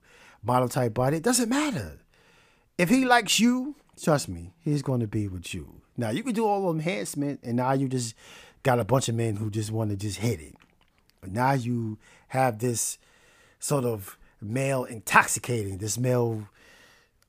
Model type body, it doesn't matter. If he likes you, trust me, he's going to be with you. Now you can do all of them enhancement, and now you just got a bunch of men who just want to just hit it. But now you have this sort of male intoxicating, this male